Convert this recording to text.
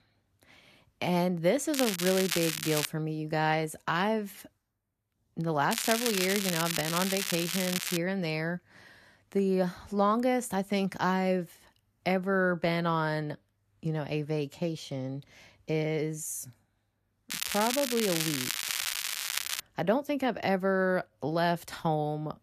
And this is a really big deal for me, you guys. I've in the last several years, you know, I've been on vacations here and there. The longest I think I've ever been on you know, a vacation is probably a week. I don't think I've ever left home